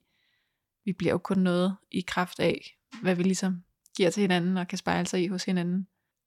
vi bliver jo kun noget i kraft af, hvad vi ligesom giver til hinanden og kan spejle sig i hos hinanden.